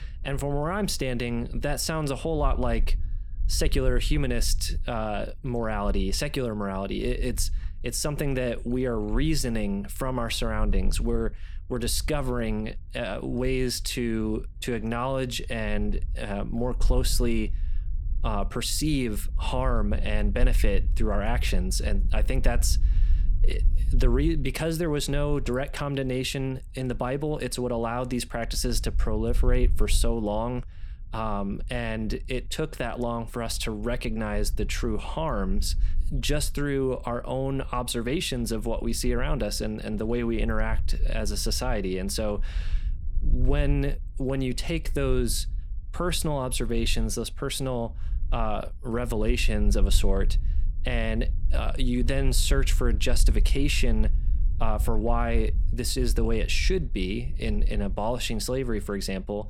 and from where I'm standing, that sounds a whole lot like secular humanist uh, morality, secular morality. It, it's it's something that we are reasoning from our surroundings. We're We're discovering uh, ways to to acknowledge and uh, more closely uh, perceive harm and benefit through our actions. And I think that's the re- because there was no direct condemnation in the Bible, it's what allowed these practices to proliferate for so long. Um, and it took that long for us to recognize the true harms. Just through our own observations of what we see around us and, and the way we interact as a society. and so when when you take those personal observations, those personal uh, revelations of a sort, and uh, you then search for justification uh, for why this is the way it should be in in abolishing slavery, for example,